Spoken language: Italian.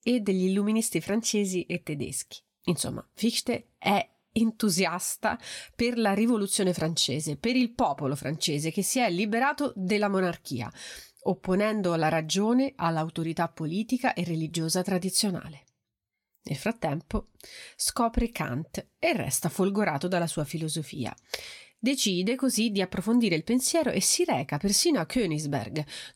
e degli illuministi francesi e tedeschi. Insomma, Fichte è entusiasta per la rivoluzione francese, per il popolo francese che si è liberato della monarchia, opponendo la ragione all'autorità politica e religiosa tradizionale. Nel frattempo, scopre Kant e resta folgorato dalla sua filosofia. Decide così di approfondire il pensiero e si reca persino a Königsberg,